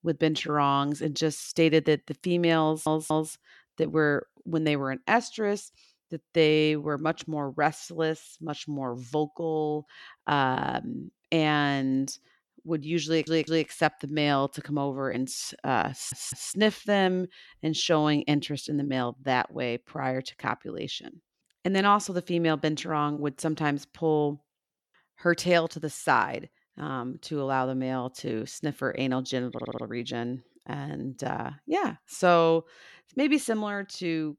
with binturongs and just stated that the females that were when they were in estrus, that they were much more restless, much more vocal, um, and would usually accept the male to come over and uh, sniff them, and showing interest in the male that way prior to copulation. And then also the female benturong would sometimes pull her tail to the side um, to allow the male to sniff her anal genital region. And uh, yeah, so maybe similar to